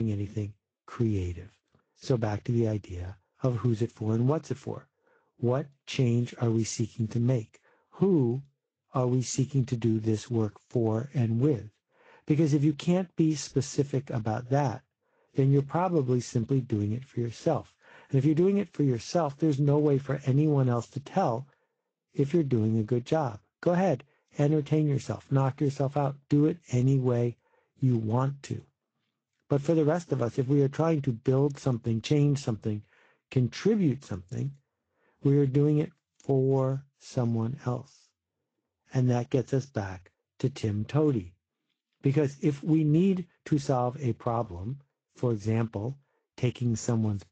anything creative. So, back to the idea of who's it for and what's it for? What change are we seeking to make? Who are we seeking to do this work for and with? Because if you can't be specific about that, then you're probably simply doing it for yourself. And if you're doing it for yourself, there's no way for anyone else to tell if you're doing a good job. Go ahead, entertain yourself, knock yourself out, do it any way you want to. But for the rest of us, if we are trying to build something, change something, contribute something, we are doing it for someone else. And that gets us back to Tim Toady. Because if we need to solve a problem, for example, taking someone's